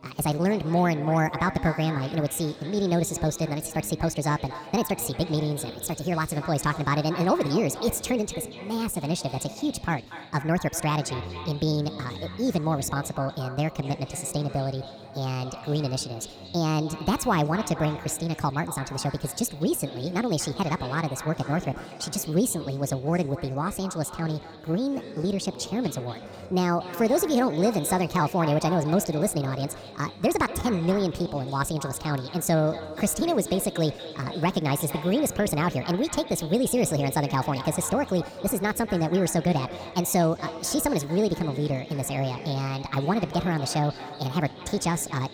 uh, as I learned more and more about the program, I you know would see meeting notices posted, and then I'd start to see posters up, and then I'd start to see big meetings, and I'd start to hear lots of employees talking about it. And and over the years, it's turned into this massive initiative that's a huge part. Of Northrop's strategy in being uh, even more responsible in their commitment to sustainability and green initiatives, and that's why I wanted to bring Christina Call Martin's onto the show because just recently, not only has she headed up a lot of this work at Northrop, she just recently was awarded with the Los Angeles County. Green Leadership Chairman's Award. Now, for those of you who don't live in Southern California, which I know is most of the listening audience, uh, there's about 10 million people in Los Angeles County. And so Christina was basically uh, recognized as the greenest person out here and we take this really seriously here in Southern California because historically this is not something that we were so good at and so uh, shes someone has really become a leader in this area and I wanted to get her on the show and have her teach us uh,